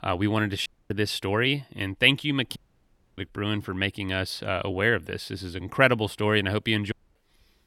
uh, we wanted to share this story and thank you Mackenzie athletic bruin for making us uh, aware of this this is an incredible story and i hope you enjoy